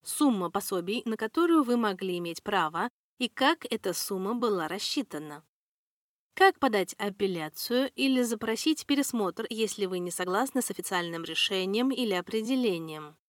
сумма пособий, на которую вы могли иметь право, и как эта сумма была рассчитана. Как подать апелляцию или запросить пересмотр, если вы не согласны с официальным решением или определением.